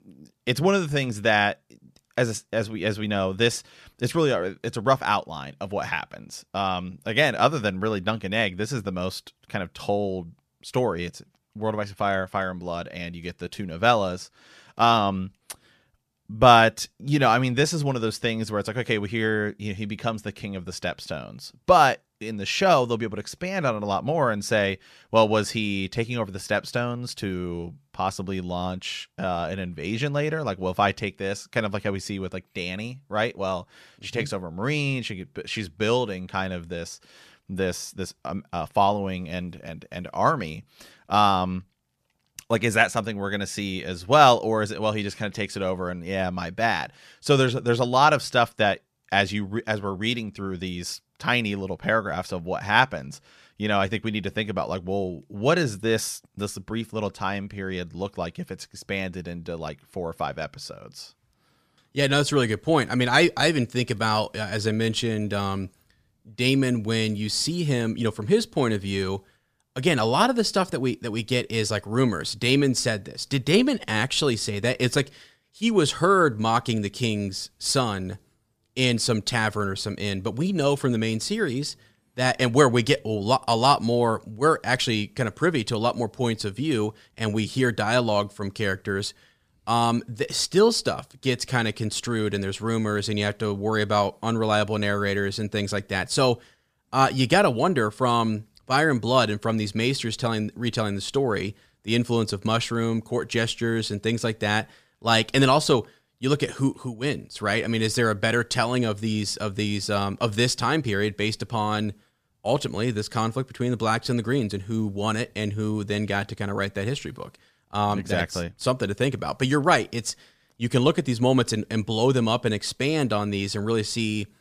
it it's one of the things that as, as we as we know this it's really a, it's a rough outline of what happens um again other than really duncan egg this is the most kind of told story it's world of Ice and fire fire and blood and you get the two novellas. um but you know i mean this is one of those things where it's like okay we well, hear you know, he becomes the king of the stepstones but in the show they'll be able to expand on it a lot more and say well was he taking over the stepstones to possibly launch uh, an invasion later like well if i take this kind of like how we see with like danny right well she mm-hmm. takes over marine she, she's building kind of this this this um, uh, following and and and army um like is that something we're gonna see as well or is it well he just kind of takes it over and yeah my bad so there's there's a lot of stuff that as you re- as we're reading through these tiny little paragraphs of what happens you know I think we need to think about like well what is this this brief little time period look like if it's expanded into like four or five episodes yeah no that's a really good point I mean I, I even think about as I mentioned um, Damon when you see him you know from his point of view again a lot of the stuff that we that we get is like rumors Damon said this did Damon actually say that it's like he was heard mocking the king's son. In some tavern or some inn, but we know from the main series that, and where we get a lot, a lot more, we're actually kind of privy to a lot more points of view, and we hear dialogue from characters. Um the Still, stuff gets kind of construed, and there's rumors, and you have to worry about unreliable narrators and things like that. So, uh, you gotta wonder from Fire and Blood and from these maesters telling retelling the story, the influence of mushroom court gestures and things like that. Like, and then also. You look at who, who wins, right? I mean, is there a better telling of these of these um, of this time period based upon ultimately this conflict between the blacks and the greens and who won it and who then got to kind of write that history book? Um, exactly, something to think about. But you're right; it's you can look at these moments and, and blow them up and expand on these and really see